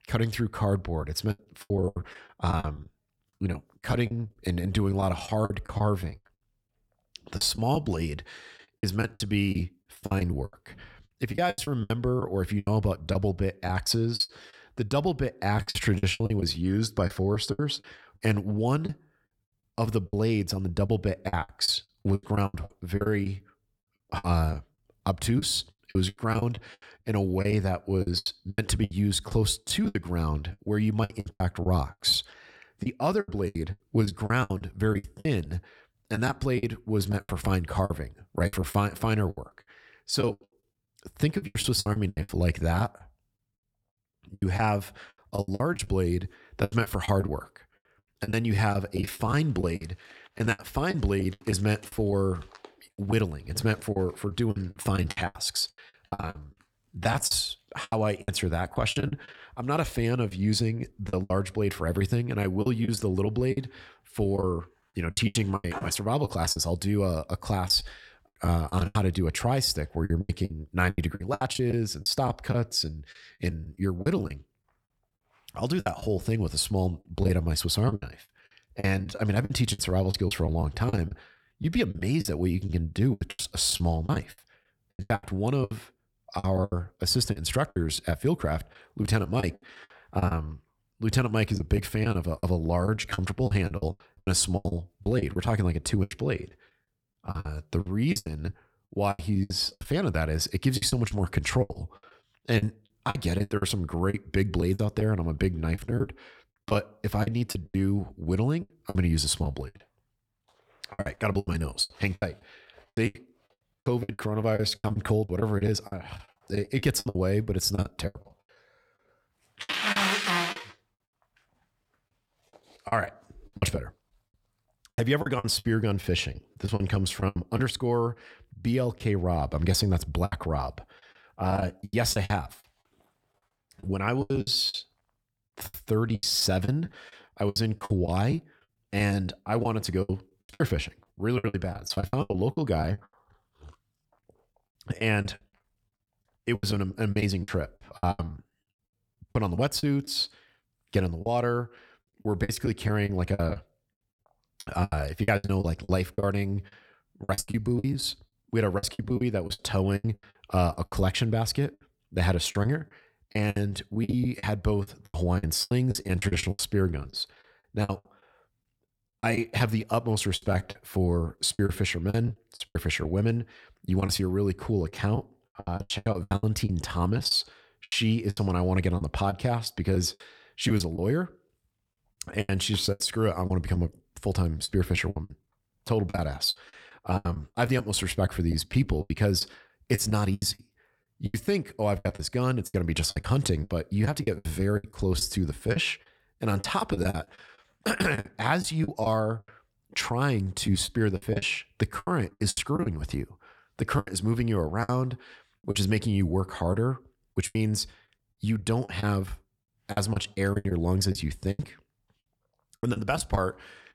cutting through cardboard. it's meant for um, you know cutting and, and doing a lot of hard carving. The small blade is meant to be fine work. If you guys remember or if you know about double bit axes, the double bit axe traditionally was used by foresters. And one of the blades on the double bit axe was ground very uh, obtuse. It was ground in a way that was meant to be used close to the ground where you might impact rocks. The other blade was ground very thin, and that blade was meant for fine carving, right? For fi- finer work. So, Think of your Swiss Army knife like that. You have a large blade that's meant for hard work, and then you have a fine blade, and that fine blade is meant for whittling. It's meant for for doing fine tasks. Um, that's how I answer that question. I'm not a fan of using the large blade for everything, and I will use the little blade for you know teaching my my survival classes. I'll do a, a class. Uh, on how to do a tri-stick where you're making 90 degree latches and stop cuts and, and you're whittling. I'll do that whole thing with a small blade on my Swiss Army knife. And I mean, I've been teaching survival skills for a long time. You'd be amazed at what you can, can do with just a small knife. In fact, one of our assistant instructors at fieldcraft, Lieutenant Mike, um, Lieutenant Mike is a big fan of a, of a large, comfortable handle and a small blade. We're talking like a two inch blade. Uh, the reason why he's a fan of that is it gives you so much more control. And I get it. There are some great big blades out there, and I'm a big knife nerd. But if I need to do whittling, I'm going to use a small blade. All right. Got to blow my nose. Hang tight. See, COVID, coronavirus, common cold, whatever it is, I, it gets in the way, but it's not terrible. All right. Much better. Have you ever gone spear gun fishing? This one comes from underscore BLK Rob. I'm guessing that's Black Rob. Uh yes, I have. When I was 37, I was in Kauai and I wanted to go spear fishing. Really, really bad. So I found a local guy and it was an amazing trip. Um put on the wetsuits, get in the water. We're basically carrying like a uh, if you guys know like lifeguarding rescue buoys we had a rescue buoy that was towing uh, a collection basket that had a stringer and we had both the hawaiian slings and traditional spear guns now i have the utmost respect for spearfisher men spearfisher women you want to see a really cool account uh, check out valentine thomas she is someone i want to get on the podcast because she was a lawyer and she just said screw it i want to become a Full time spearfisher woman. Total badass. Um, I have the utmost respect for these people because it's not easy. You think, oh, I've got this gun. It's going to be just like hunting, but you have to get very close to the fish. And on top of that, as you are trying to spear the fish, the current is screwing with you. The current is moving you around, which is making you work harder, which means you don't have as much air in your lungs as you think. And then the best part,